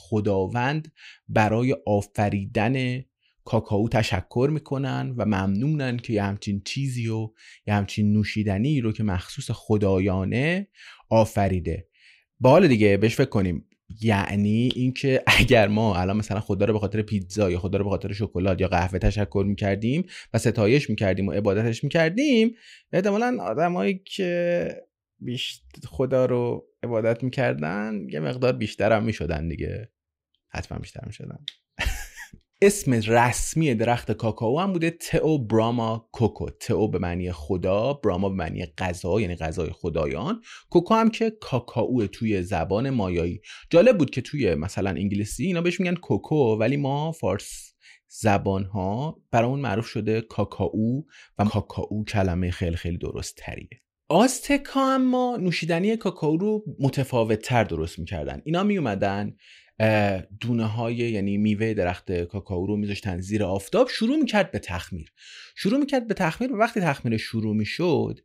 خداوند برای آفریدن کاکائو تشکر میکنن و ممنونن که یه همچین چیزی و یه همچین نوشیدنی رو که مخصوص خدایانه آفریده با حال دیگه بهش فکر کنیم یعنی اینکه اگر ما الان مثلا خدا رو به خاطر پیتزا یا خدا رو به خاطر شکلات یا قهوه تشکر میکردیم و ستایش میکردیم و عبادتش میکردیم احتمالا آدمایی که بیش خدا رو عبادت میکردن یه مقدار بیشتر هم میشدن دیگه حتما بیشتر میشدن اسم رسمی درخت کاکائو هم بوده تئو براما کوکو تئو به معنی خدا براما به معنی غذا قضا، یعنی غذای خدایان کوکو هم که کاکاو توی زبان مایایی جالب بود که توی مثلا انگلیسی اینا بهش میگن کوکو ولی ما فارس زبان ها برامون معروف شده کاکاو و کاکاو کلمه خیلی خیلی درست تاریه. آستکا اما نوشیدنی کاکائو رو متفاوت تر درست میکردن اینا می اومدن دونه های یعنی میوه درخت کاکائو رو میذاشتن زیر آفتاب شروع میکرد به تخمیر شروع میکرد به تخمیر و وقتی تخمیر شروع میشد